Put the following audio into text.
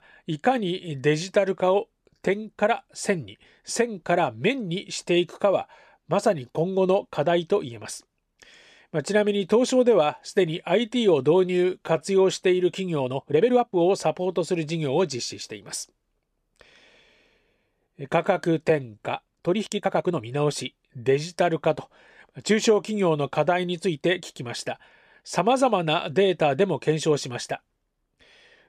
いかにデジタル化を点から線に線から面にしていくかはまさに今後の課題といえますちなみに東証では既に IT を導入、活用している企業のレベルアップをサポートする事業を実施しています。価格転嫁、取引価格の見直し、デジタル化と中小企業の課題について聞きました。さまざまなデータでも検証しました